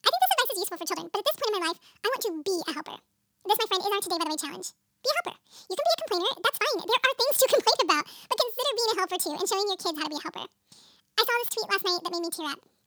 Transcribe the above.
I think this advice is useful for children, but at this point in my life, I want to be a helper. This, my friend, is our Today by the Way challenge. Be a helper. You can be a complainer, that's fine. There are things to complain about, but consider being a helper too and showing your kids how to be a helper. I saw this tweet last night that made me tear up.